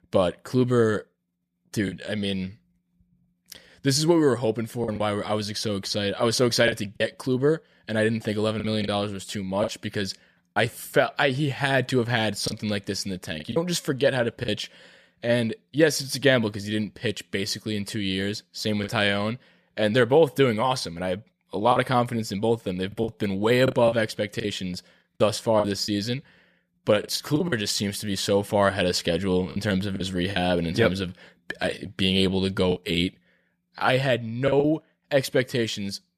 but Kluber, dude. I mean, this is what we were hoping for, and why we're, I was so excited. I was so excited to get Kluber, and I didn't think eleven million dollars was too much because I felt I, he had to have had something like this in the tank. You don't just forget how to pitch. And yes, it's a gamble because he didn't pitch basically in two years. Same with Tyone. And they're both doing awesome. And I have a lot of confidence in both of them. They've both been way above expectations thus far this season. But Kluber just seems to be so far ahead of schedule in terms of his rehab and in yep. terms of being able to go eight. I had no expectations.